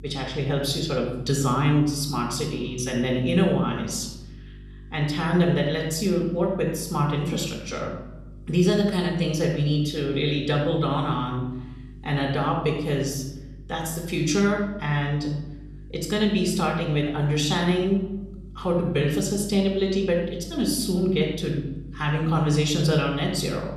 which actually helps you sort of design smart cities and then InnoWise and Tandem that lets you work with smart infrastructure these are the kind of things that we need to really double down on and adopt because that's the future and it's going to be starting with understanding how to build for sustainability but it's going to soon get to having conversations around net zero